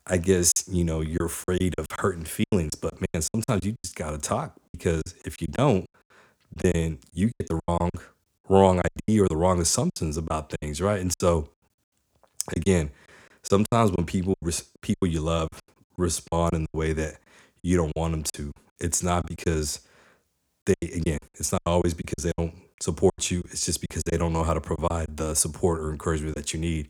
i guess you know you're afraid of hurting feelings but man sometimes you just gotta talk because if you don't then you get the wrong wrong idea or the wrong assumptions about things right and so again Sometimes when people people you love respond in the way that you don't want them to it's not because they again it's not always because they don't support you it's just because they don't know how to provide the support or encouragement that you need